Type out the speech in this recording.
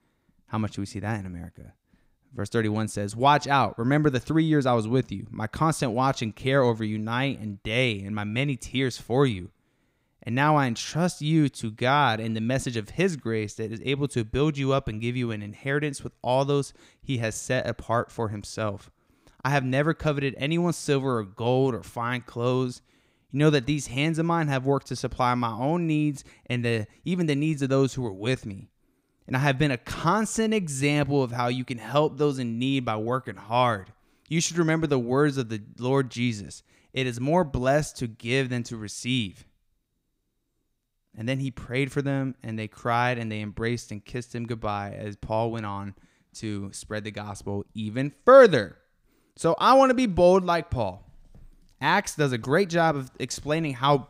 How much do we see that in America? Verse 31 says, Watch out. Remember the three years I was with you, my constant watch and care over you night and day, and my many tears for you. And now I entrust you to God in the message of his grace that is able to build you up and give you an inheritance with all those he has set apart for himself. I have never coveted anyone's silver or gold or fine clothes. You know that these hands of mine have worked to supply my own needs and the, even the needs of those who were with me. And I have been a constant example of how you can help those in need by working hard. You should remember the words of the Lord Jesus It is more blessed to give than to receive. And then he prayed for them, and they cried and they embraced and kissed him goodbye as Paul went on to spread the gospel even further. So I want to be bold like Paul. Acts does a great job of explaining how